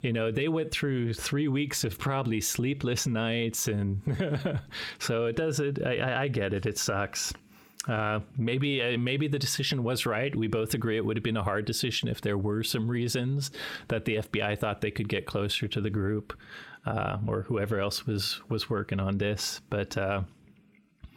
you know, they went through three weeks of probably sleepless nights. And so it does it. I, I get it. It sucks. Uh, maybe, uh, maybe the decision was right. We both agree. It would have been a hard decision if there were some reasons that the FBI thought they could get closer to the group, uh, or whoever else was, was working on this. But, uh,